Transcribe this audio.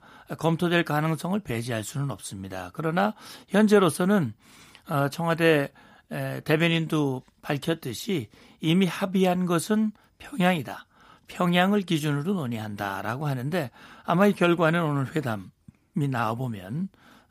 검토될 가능성을 배제할 수는 없습니다. 그러나 현재로서는 청와대 대변인도 밝혔듯이 이미 합의한 것은 평양이다. 평양을 기준으로 논의한다. 라고 하는데 아마 이 결과는 오늘 회담이 나와보면